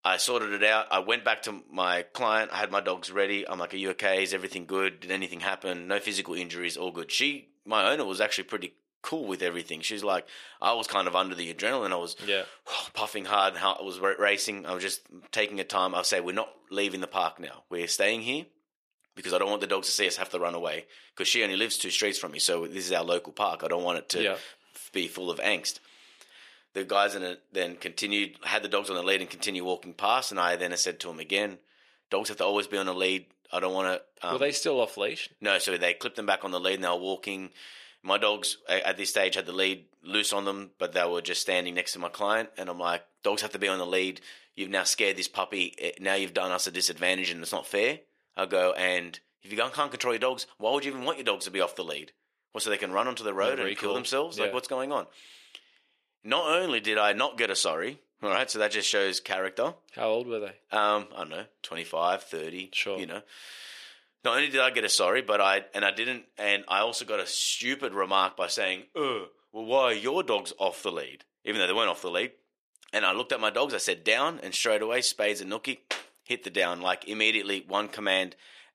I sorted it out. I went back to my client. I had my dogs ready. I'm like, are you okay? Is everything good? Did anything happen? No physical injuries, all good. She, My owner was actually pretty cool with everything. She's like, I was kind of under the adrenaline. I was yeah, puffing hard. I was racing. I was just taking a time. I'll say, we're not leaving the park now. We're staying here because I don't want the dogs to see us have to run away because she only lives two streets from me. So this is our local park. I don't want it to yep. f- be full of angst. The guys in it then continued, had the dogs on the lead and continue walking past. And I then I said to him again, dogs have to always be on the lead. I don't want to. Um- were they still off leash? No. So they clipped them back on the lead and they were walking. My dogs at this stage had the lead loose on them, but they were just standing next to my client. And I'm like, dogs have to be on the lead. You've now scared this puppy. Now you've done us a disadvantage and it's not fair. I will go, and if you can't control your dogs, why would you even want your dogs to be off the lead? Well, so they can run onto the road like, and recool. kill themselves? Like yeah. what's going on? Not only did I not get a sorry, all right, so that just shows character. How old were they? Um, I don't know, twenty-five, thirty. Sure. You know. Not only did I get a sorry, but I and I didn't and I also got a stupid remark by saying, "Oh, well, why are your dogs off the lead? Even though they weren't off the lead. And I looked at my dogs, I said, down, and straight away, spades and nookie. Hit the down like immediately one command,